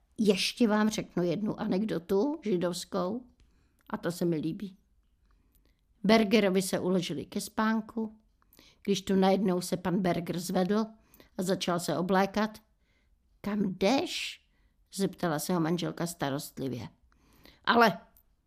ještě vám řeknu jednu židovskou anekdotu židovskou a to se mi líbí. Bergerovi se uložili ke spánku, když tu najednou se pan Berger zvedl a začal se oblékat. Kam jdeš? zeptala se ho manželka starostlivě. Ale